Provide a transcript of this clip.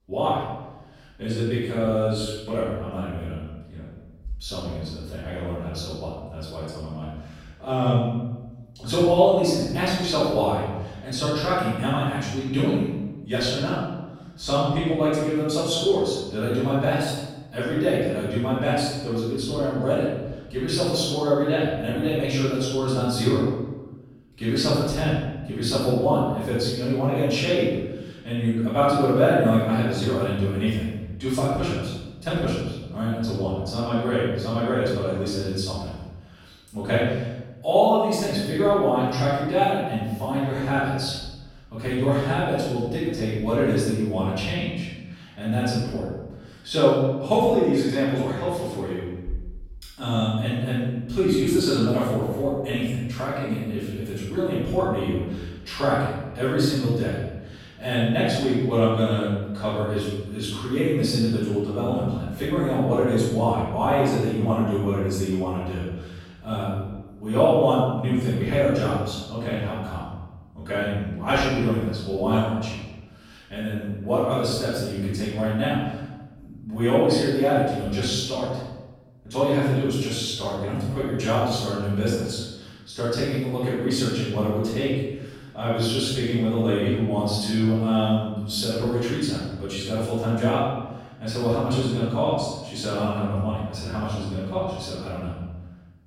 Why? Is it because, whatever, I'm not even going to, you know, sewing is a thing. I got to learn how to sew a button. That's why it's on my mind. Um, so, all of these things, ask yourself why and start tracking. Am I actually doing it? Yes or no? Some people like to give themselves scores. Did I do my best? Every day, did I do my best? There was a good story on Reddit. Give yourself a score every day and every day make sure that score is not 0. Give yourself a 10, give yourself a 1. If it's, you know, you want to get in shape and you're about to go to bed and you're like I have a 0, I didn't do anything. Do five pushups, 10 pushups, all right? It's a 1. It's not my great, it's not my greatest, but at least I did something. Okay? All of these things, figure out why, track your data and find your habits. Okay, your habits will dictate what it is that you want to change. And that's important. So, hopefully, these examples were helpful for you. Um, and, and please use this as a metaphor for anything. Tracking it, if, if it's really important to you, track it every single day. And next week, what I'm going to cover is, is creating this individual development plan, figuring out what it is, why. Why is it that you want to do what it is that you want to do? Uh, we all want new things, we hate our jobs. Okay, how come? Okay, and I should be doing this. Well, why aren't you? And then, what are the steps that you could take right now? We always hear the adage, you know, just start. That's all you have to do is just start. You don't have to quit your job to start a new business. Start taking a look at researching what it would take. I was just speaking with a lady who wants to um, set up a retreat center, but she's got a full time job. And I said, well, how much is it going to cost? She said, I don't have enough money. I said, how much is it going to cost? She said, I don't know.